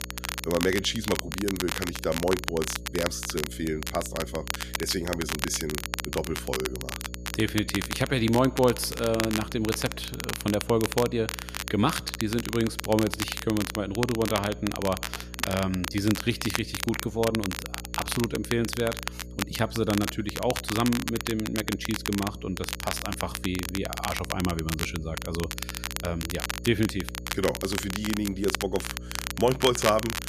wenn man Mac and Cheese mal probieren will, kann ich da Morning Boys wärmstens zu empfehlen. Passt einfach. Deswegen haben wir so ein bisschen eine Doppelfolge gemacht. Definitiv. Ich habe ja die Morning Balls äh, nach dem Rezept von der Folge vor dir gemacht. Die sind übrigens brauchen wir jetzt nicht. Können wir uns mal in darüber unterhalten. Aber ähm, die sind richtig, richtig gut geworden und absolut empfehlenswert. Und ich habe sie dann natürlich auch zusammen mit dem Mac and Cheese gemacht. Und das passt einfach wie wie Arsch auf einmal, wie man so schön sagt. Also ähm, ja, definitiv. Genau, also für diejenigen, die jetzt Bock auf Moinbolts haben,